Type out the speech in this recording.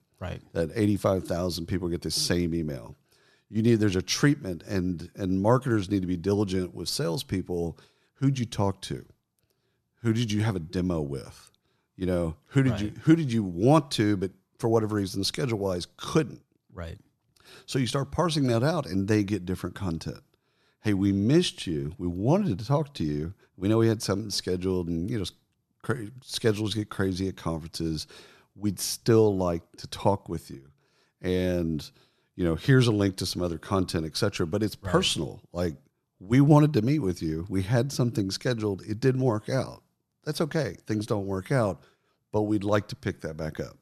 right that 85000 people get the same email you need there's a treatment and, and marketers need to be diligent with salespeople who would you talk to who did you have a demo with you know who did right. you who did you want to but for whatever reason schedule wise couldn't right so you start parsing that out and they get different content hey we missed you we wanted to talk to you we know we had something scheduled and you know cra- schedules get crazy at conferences we'd still like to talk with you and you know here's a link to some other content etc but it's right. personal like we wanted to meet with you we had something scheduled it didn't work out that's okay things don't work out but we'd like to pick that back up